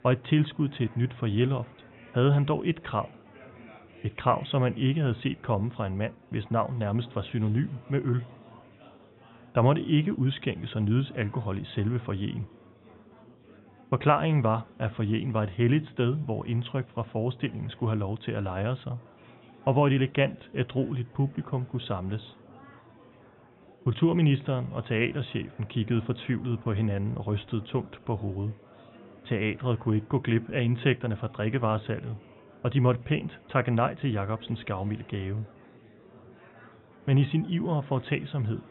og et tilskud til et nyt for havde han dog et krav. Et krav, som man ikke havde set komme fra en mand, hvis navn nærmest var synonym med øl. Der måtte ikke udskænkes og nydes alkohol i selve forjen. Forklaringen var, at forjen var et helligt sted, hvor indtryk fra forestillingen skulle have lov til at lejre sig og hvor et elegant, droligt et publikum kunne samles. Kulturministeren og teaterschefen kiggede fortvivlet på hinanden og rystede tungt på hovedet. Teatret kunne ikke gå glip af indtægterne fra drikkevaresalget, og de måtte pænt takke nej til Jacobsens skavmilde gave. Men i sin iver og fortagsomhed